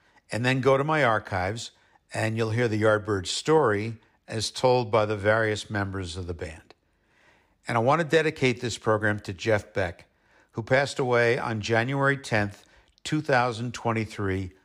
and then go to my archives and you'll hear the yardbirds story as told by the various members of the band and i want to dedicate this program to jeff beck who passed away on january 10th